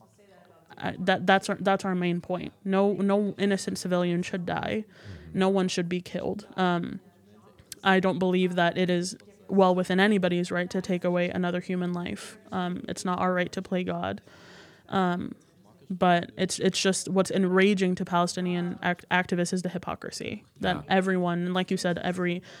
that that's our that's our main point no no innocent civilian should die mm-hmm. no one should be killed um, i don't believe that it is well within anybody's right to take away another human life um, it's not our right to play god um but it's it's just what's enraging to Palestinian act- activists is the hypocrisy that yeah. everyone, like you said, every